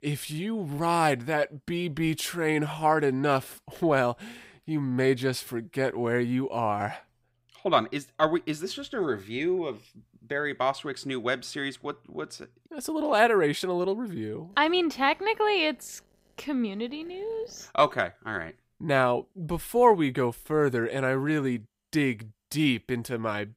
if you ride that BB train hard enough, well, you may just forget where you are. Hold on, is, are we, is this just a review of Barry Boswick's new web series? What, what's it? It's a little adoration, a little review. I mean, technically, it's community news. Okay, all right. Now, before we go further and I really dig deep into my